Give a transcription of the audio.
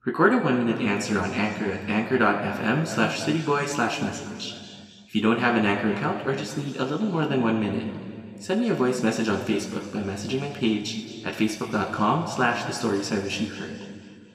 Record a one minute answer on Anchor at anchor.fm slash cityboy slash message. If you don't have an Anchor account or just need a little more than one minute, send me a voice message on Facebook by messaging my page at facebook.com slash the stories I wish you heard